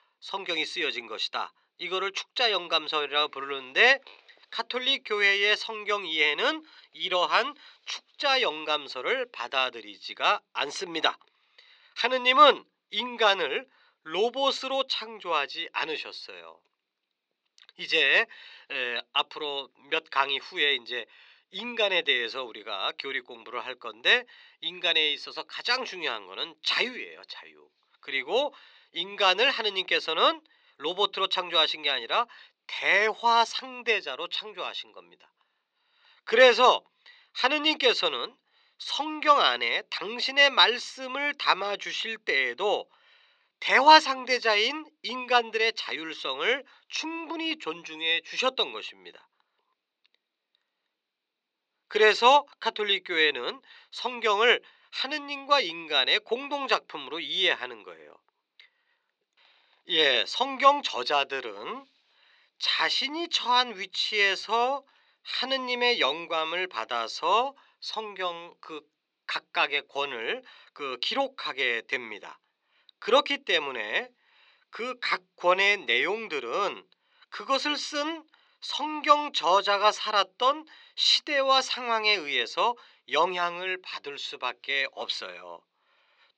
성경이 쓰여진 것이다. 이거를 축자 영감설이라고 부르는데, 카톨릭 교회의 성경 이해는 이러한 축자 영감설을 받아들이지가 않습니다. 하느님은 인간을 로봇으로 창조하지 않으셨어요. 이제 앞으로 몇 강의 후에 이제 인간에 대해서 우리가 교리 공부를 할 건데 인간에 있어서 가장 중요한 것은 자유예요, 자유. 그리고 인간을 하느님께서는 로봇으로 창조하신 게 아니라 대화 상대자로 창조하신 겁니다. 그래서 하느님께서는 성경 안에 당신의 말씀을 담아 주실 때에도 대화 상대자인 인간들의 자율성을 충분히 존중해 주셨던 것입니다. 그래서 카톨릭 교회는 성경을 하느님과 인간의 공동 작품으로 이해하는 거예요. 예, 성경 저자들은 자신이 처한 위치에서 하느님의 영감을 받아서 성경 그 각각의 권을 그 기록하게 됩니다. 그렇기 때문에 그각 권의 내용들은 그것을 쓴 성경 저자가 살았던 시대와 상황에 의해서 영향을 받을 수밖에 없어요.